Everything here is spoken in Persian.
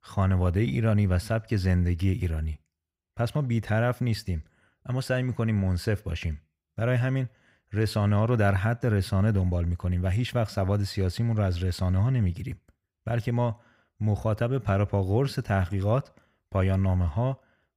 خانواده ایرانی و سبک زندگی ایرانی پس ما بیطرف نیستیم اما سعی می کنیم منصف باشیم برای همین رسانه ها رو در حد رسانه دنبال می کنیم و هیچ وقت سواد سیاسیمون رو از رسانه ها نمیگیریم. بلکه ما مخاطب پراپا غرص تحقیقات پایان نامه ها